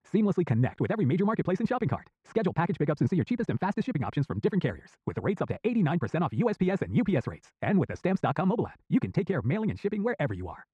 seamlessly connect with every major marketplace and shopping cart. Schedule package pickups and see your cheapest and fastest shipping options from different carriers with rates up to 89% off USPS and UPS rates. And with the stamps.com mobile app, you can take care of mailing and shipping wherever you are.